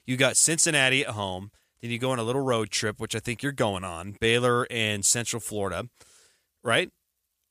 you got Cincinnati at home. Then you go on a little road trip, which I think you're going on. Baylor and Central Florida, right?